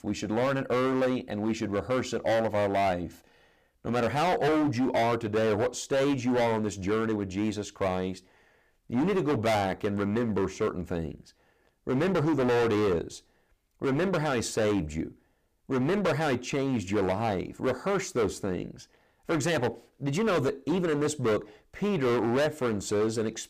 We should learn it early and we should rehearse it all of our life. No matter how old you are today or what stage you are on this journey with Jesus Christ, you need to go back and remember certain things. Remember who the Lord is. Remember how He saved you. Remember how He changed your life. Rehearse those things. For example, did you know that even in this book, Peter references an